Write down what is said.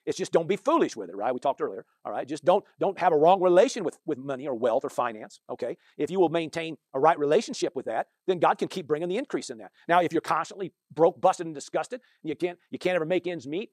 it's just don't be foolish with it right we talked earlier all right just don't don't have a wrong relation with with money or wealth or finance okay if you will maintain a right relationship with that then god can keep bringing the increase in that now if you're constantly broke busted and disgusted you can't you can't ever make ends meet.